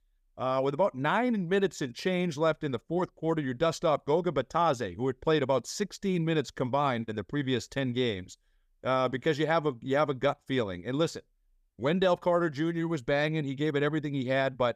uh, With about 9 minutes and change left in the fourth quarter your dust off Goga Bataze who had played about 16 minutes combined in the previous 10 games uh, because you have a you have a gut feeling and listen Wendell Carter Jr. was banging. He gave it everything he had, but